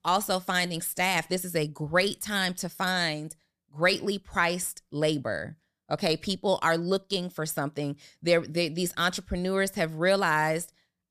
Also, finding staff. This is a great time to find. Greatly priced labor. Okay, people are looking for something. There, they, these entrepreneurs have realized.